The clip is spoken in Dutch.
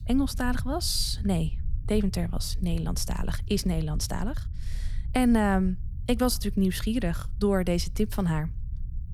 Engelstalig was. Nee, Deventer was Nederlandstalig, is Nederlandstalig. En uh, ik was natuurlijk nieuwsgierig door deze tip van haar.